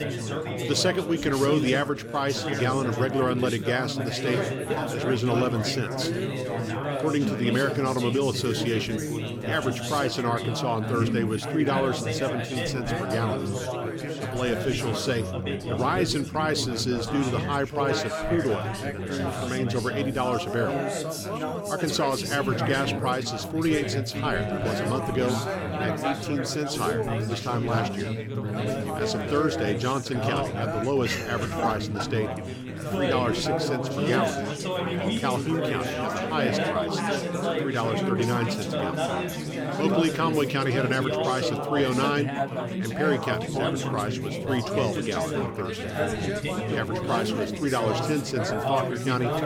For the second week in a row, the average price of a gallon of regular unleaded gas in the state. Has risen 11 cents. According to the American Automobile Association, the average price in Arkansas on Thursday was $3.17 per gallon. AAA officials say the rise in prices is due to the high price of crude oil, which remains over $80 a barrel. Arkansas's average gas price is 48 cents higher than it was a month ago and 18 cents higher than this time last year. As of Thursday, Johnson County had the lowest average price in the state at $3.06 per gallon. While Calhoun County had the highest price at $3.39 a gallon. Locally, Conway County had an average price of $3.09, and Perry County's average price was $3.12 a gallon on Thursday. The average price was $3.10 in Faulkner County